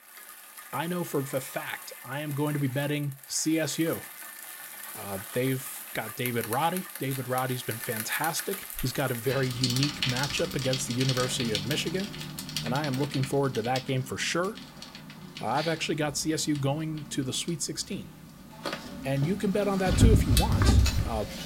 I know for, for a fact I am going to be betting CSU. Uh, they've got David Roddy. David Roddy's been fantastic. He's got a very unique matchup against the University of Michigan, and I am looking forward to that game for sure. Uh, I've actually got CSU going to the Sweet 16, and you can bet on that too if you want. Uh,